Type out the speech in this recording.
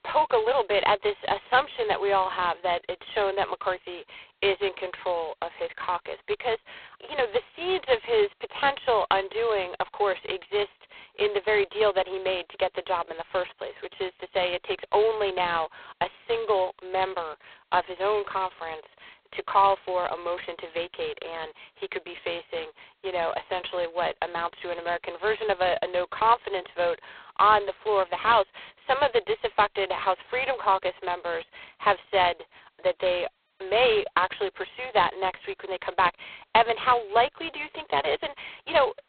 poke a little bit at this. Assumption that we all have that it's shown that McCarthy is in control of his caucus. Because, you know, the seeds of his potential undoing, of course, exist in the very deal that he made to get the job in the first place, which is to say it takes only now a single member of his own conference to call for a motion to vacate, and he could be facing, you know, essentially what amounts to an American version of a a no confidence vote on the floor of the House. Some of the disaffected House Freedom Caucus members have said that they May actually pursue that next week when they come back, Evan. How likely do you think that is? And you know